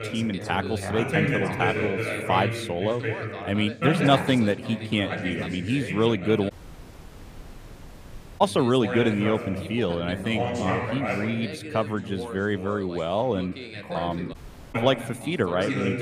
team in tackles today, ten total tackles, five solo. I mean, there's nothing that he can't do. I mean, he's really good also really good in the open field. And I think, you know, he reads coverages very, very well and um, of like Fafita, right? When you